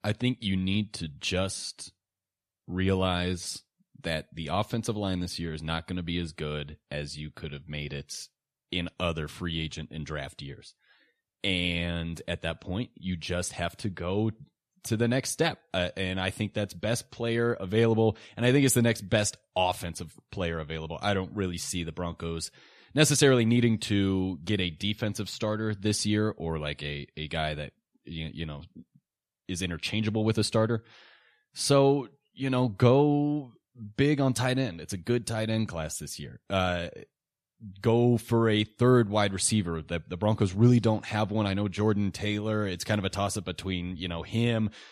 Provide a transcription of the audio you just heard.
I think you need to just realize that the offensive line this year is not going to be as good as you could have made it in other free agent and draft years. And at that point, you just have to go to the next step uh, and I think that's best player available and I think it's the next best offensive player available. I don't really see the Broncos necessarily needing to get a defensive starter this year or like a a guy that you know is interchangeable with a starter. So, you know, go big on tight end. It's a good tight end class this year. Uh Go for a third wide receiver that the Broncos really don't have one. I know Jordan Taylor. It's kind of a toss up between, you know, him,